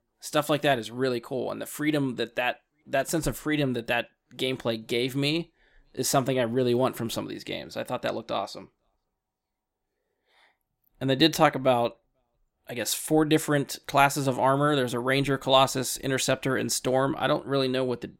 Stuff like that is really cool. And the freedom that, that that sense of freedom that that gameplay gave me is something I really want from some of these games. I thought that looked awesome. And they did talk about, I guess, four different classes of armor: there's a Ranger, Colossus, Interceptor, and Storm. I don't really know what the